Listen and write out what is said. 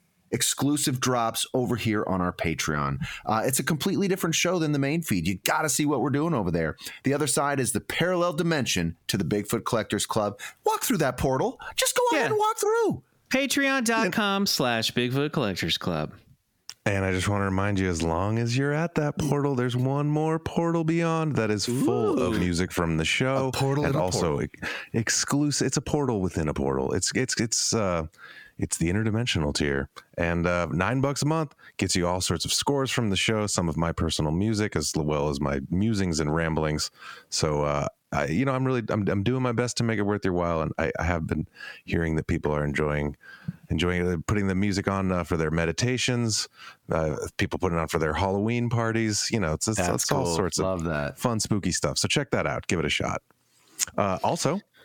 exclusive drops over here on our patreon uh, it's a completely different show than the main feed you gotta see what we're doing over there the other side is the parallel dimension to the bigfoot collectors club walk through that portal just go yeah. ahead and walk through patreon.com you know- slash bigfoot collectors club and I just want to remind you: as long as you're at that portal, there's one more portal beyond that is full Ooh. of music from the show, a portal and in a also portal. Ex- exclusive. It's a portal within a portal. It's it's it's uh, it's the interdimensional tier. And uh, nine bucks a month gets you all sorts of scores from the show, some of my personal music as well as my musings and ramblings. So, uh, I you know I'm really I'm I'm doing my best to make it worth your while, and I, I have been hearing that people are enjoying enjoying putting the music on uh, for their meditations. Uh, people put it on for their Halloween parties. You know, it's, it's cool. all sorts Love of that. fun, spooky stuff. So check that out. Give it a shot. Uh, also,